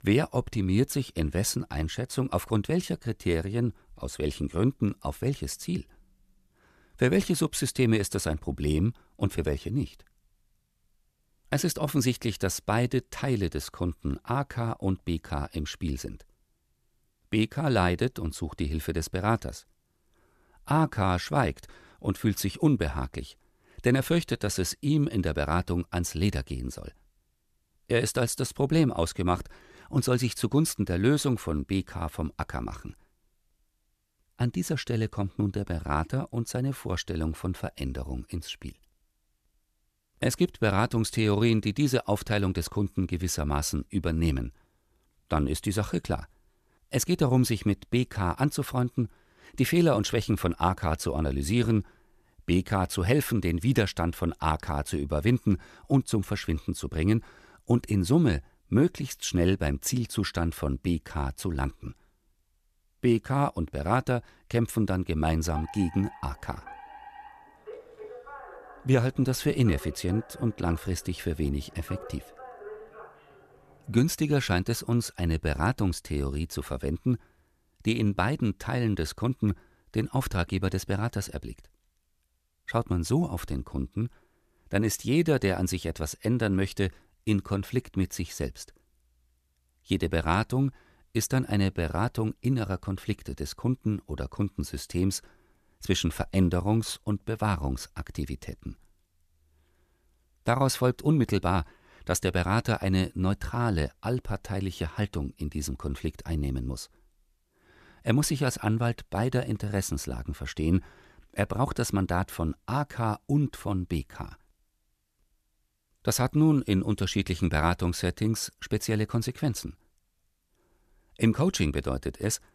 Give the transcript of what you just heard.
wer optimiert sich in wessen Einschätzung, aufgrund welcher Kriterien, aus welchen Gründen, auf welches Ziel? Für welche Subsysteme ist das ein Problem und für welche nicht? Es ist offensichtlich, dass beide Teile des Kunden AK und BK im Spiel sind. BK leidet und sucht die Hilfe des Beraters. AK schweigt und fühlt sich unbehaglich, denn er fürchtet, dass es ihm in der Beratung ans Leder gehen soll. Er ist als das Problem ausgemacht und soll sich zugunsten der Lösung von BK vom Acker machen. An dieser Stelle kommt nun der Berater und seine Vorstellung von Veränderung ins Spiel. Es gibt Beratungstheorien, die diese Aufteilung des Kunden gewissermaßen übernehmen. Dann ist die Sache klar. Es geht darum, sich mit BK anzufreunden, die Fehler und Schwächen von AK zu analysieren, BK zu helfen, den Widerstand von AK zu überwinden und zum Verschwinden zu bringen, und in Summe möglichst schnell beim Zielzustand von BK zu landen. BK und Berater kämpfen dann gemeinsam gegen AK. Wir halten das für ineffizient und langfristig für wenig effektiv. Günstiger scheint es uns, eine Beratungstheorie zu verwenden, die in beiden Teilen des Kunden den Auftraggeber des Beraters erblickt. Schaut man so auf den Kunden, dann ist jeder, der an sich etwas ändern möchte, in Konflikt mit sich selbst. Jede Beratung ist dann eine Beratung innerer Konflikte des Kunden oder Kundensystems, zwischen Veränderungs- und Bewahrungsaktivitäten. Daraus folgt unmittelbar, dass der Berater eine neutrale, allparteiliche Haltung in diesem Konflikt einnehmen muss. Er muss sich als Anwalt beider Interessenslagen verstehen. Er braucht das Mandat von AK und von BK. Das hat nun in unterschiedlichen Beratungssettings spezielle Konsequenzen. Im Coaching bedeutet es,